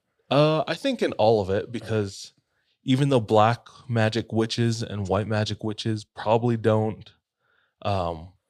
uh, I think in all of it, because uh-huh. even though black magic witches and white magic witches probably don't. Um,